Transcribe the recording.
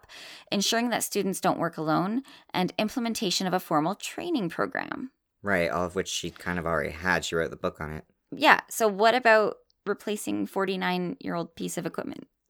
ensuring that students don't work alone, and implementation of a formal training program. Right, all of which she kind of already had. She wrote the book on it. Yeah. So, what about replacing forty-nine-year-old piece of equipment?